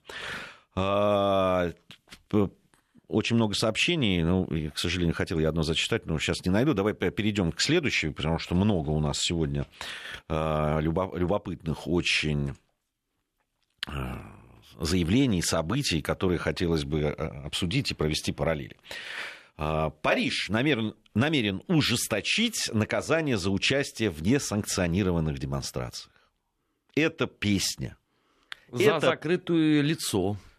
очень много сообщений. Ну, я, к сожалению, хотел я одно зачитать, но сейчас не найду. Давай перейдем к следующему, потому что много у нас сегодня любопытных очень. Заявлений, событий, которые хотелось бы обсудить и провести параллели. Париж намерен, намерен ужесточить наказание за участие в несанкционированных демонстрациях. Это песня. За Это... закрытое лицо.